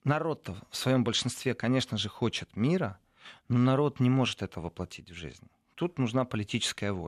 Народ-то в своем большинстве, конечно же, хочет мира, но народ не может это воплотить в жизнь. Тут нужна политическая